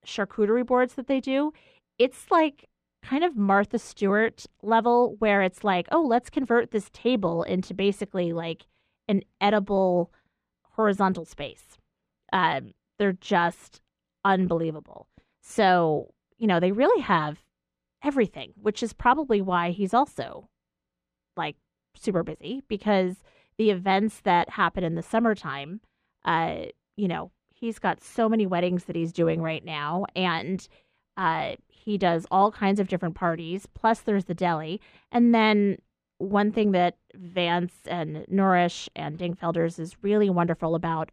charcuterie boards that they do it's like kind of martha stewart level where it's like oh let's convert this table into basically like an edible horizontal space um, they're just unbelievable so you know they really have everything which is probably why he's also like super busy because the events that happen in the summertime uh you know he's got so many weddings that he's doing right now and uh he does all kinds of different parties plus there's the deli and then one thing that Vance and Nourish and Dingfelder's is really wonderful about